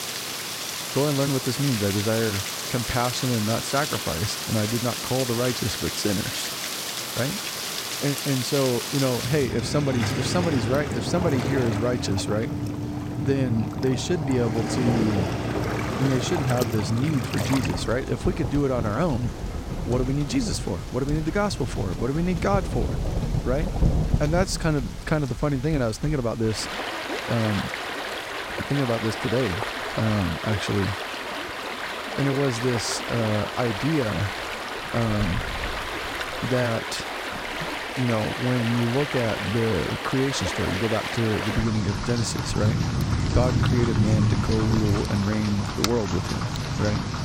Go and learn what this means. I desire compassion and not sacrifice. And I did not call the righteous, but sinners. Right? And, and so, you know, hey, if somebody's if somebody's right, if somebody here is righteous, right, then they should be able to, then they shouldn't have this need for Jesus, right? If we could do it on our own, what do we need Jesus for? What do we need the gospel for? What do we need God for? right and that's kind of kind of the funny thing and i was thinking about this um thinking about this today um actually and it was this uh idea um that you know when you look at the creation story you go back to the beginning of genesis right god created man to co-rule and reign the world with him right